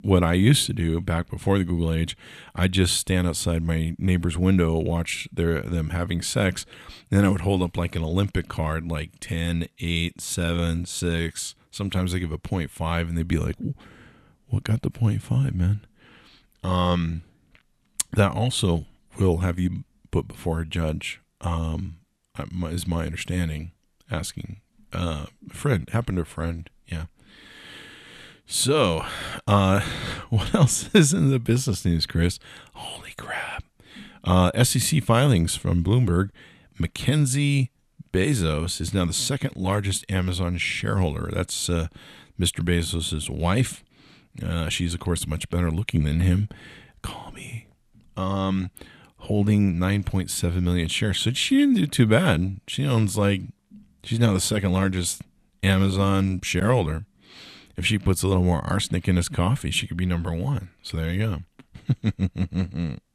what I used to do back before the Google age. I would just stand outside my neighbor's window, watch their them having sex, then I would hold up like an Olympic card, like ten, eight, seven, six. Sometimes they give a point five, and they'd be like, "What got the point five, man?" Um, that also will have you put before a judge. Um, is my understanding asking. Uh, friend happened to a friend, yeah. So, uh, what else is in the business news, Chris? Holy crap! Uh, SEC filings from Bloomberg. Mackenzie Bezos is now the second largest Amazon shareholder. That's uh, Mr. Bezos's wife. Uh, she's, of course, much better looking than him. Call me. Um, Holding 9.7 million shares. So, she didn't do too bad. She owns like She's now the second largest Amazon shareholder. If she puts a little more arsenic in his coffee, she could be number one. So there you go. uh,